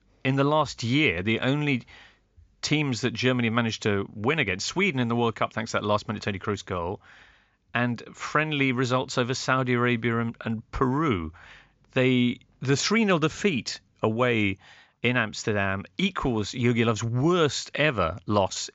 in the last year, the only teams that Germany managed to win against Sweden in the World Cup, thanks to that last minute Tony Cruz goal, and friendly results over Saudi Arabia and, and Peru. they The 3 nil defeat away in Amsterdam equals Yogi Love's worst ever loss